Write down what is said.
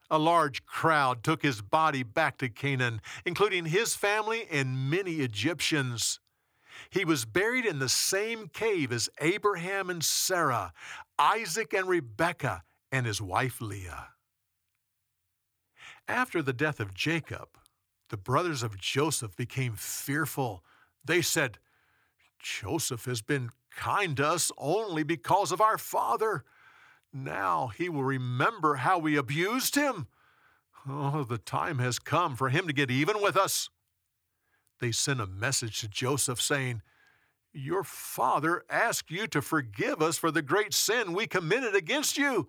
A large crowd took his body back to Canaan, including his family and many Egyptians. He was buried in the same cave as Abraham and Sarah, Isaac and Rebekah, and his wife Leah. After the death of Jacob, the brothers of Joseph became fearful. They said, Joseph has been kind to us only because of our father. Now he will remember how we abused him. Oh, the time has come for him to get even with us. They sent a message to Joseph saying, Your father asked you to forgive us for the great sin we committed against you.